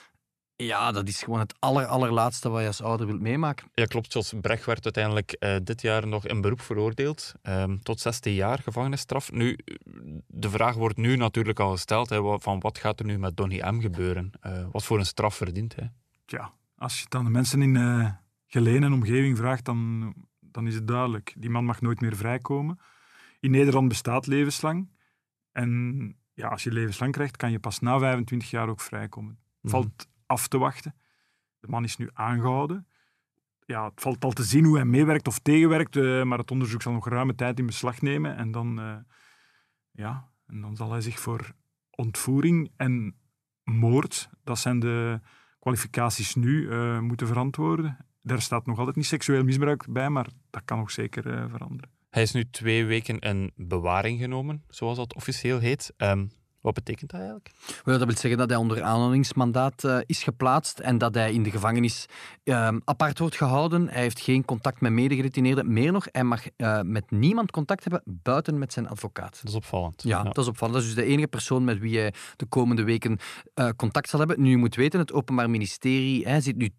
Ja, dat is gewoon het aller, allerlaatste wat je als ouder wilt meemaken. Ja, klopt. Zoals Brecht werd uiteindelijk uh, dit jaar nog in beroep veroordeeld. Uh, tot 16 jaar gevangenisstraf. Nu, de vraag wordt nu natuurlijk al gesteld. Hè, wat, van Wat gaat er nu met Donnie M. gebeuren? Uh, wat voor een straf verdient hij? Ja, als je dan de mensen in uh, Geleen en omgeving vraagt, dan, dan is het duidelijk. Die man mag nooit meer vrijkomen. In Nederland bestaat levenslang. En ja, als je levenslang krijgt, kan je pas na 25 jaar ook vrijkomen. Valt... Mm af te wachten. De man is nu aangehouden. Ja, het valt al te zien hoe hij meewerkt of tegenwerkt, maar het onderzoek zal nog ruime tijd in beslag nemen. En dan, ja, en dan zal hij zich voor ontvoering en moord, dat zijn de kwalificaties nu, moeten verantwoorden. Daar staat nog altijd niet seksueel misbruik bij, maar dat kan nog zeker veranderen. Hij is nu twee weken in bewaring genomen, zoals dat officieel heet. Um wat betekent dat eigenlijk? Ja, dat wil zeggen dat hij onder aanhoudingsmandaat uh, is geplaatst en dat hij in de gevangenis uh, apart wordt gehouden. Hij heeft geen contact met medegezinnende. Meer nog, hij mag uh, met niemand contact hebben buiten met zijn advocaat. Dat is opvallend. Ja, ja, dat is opvallend. Dat is dus de enige persoon met wie hij de komende weken uh, contact zal hebben. Nu je moet weten het openbaar ministerie. Hij zit nu